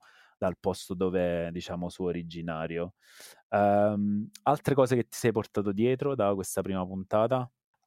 dal posto dove diciamo suo originario um, altre cose che ti sei portato dietro da questa prima puntata?